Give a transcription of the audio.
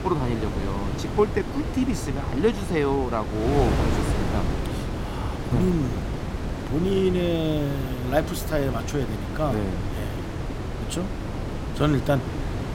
다니려고요. 집볼때 꿀팁 있으면 알려 주세요라고 보내 주셨습니다. 아, 본인 네. 본인의 라이프스타일에 맞춰야 되니까. 예. 네. 네. 그렇죠? 어. 저는 일단